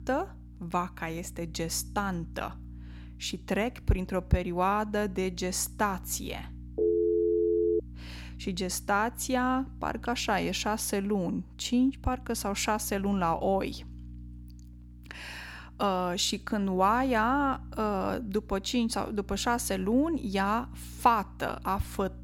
Vaca este gestantă și trec printr-o perioadă de gestație. Și gestația, parcă așa, e șase luni. Cinci, parcă, sau șase luni la oi. Uh, și când oaia, uh, după, cinci sau după șase luni, ea fată.